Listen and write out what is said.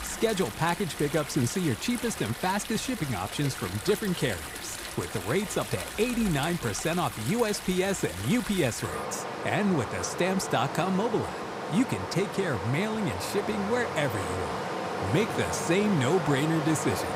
Schedule package pickups and see your cheapest and fastest shipping options from different carriers with rates up to 89% off USPS and UPS rates. And with the stamps.com mobile app, you can take care of mailing and shipping wherever you are. Make the same no-brainer